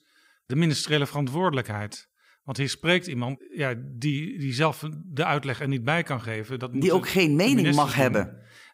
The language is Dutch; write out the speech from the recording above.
de ministeriële verantwoordelijkheid. Want hier spreekt iemand ja, die, die zelf de uitleg er niet bij kan geven. Dat die moet ook het, geen mening mag doen. hebben.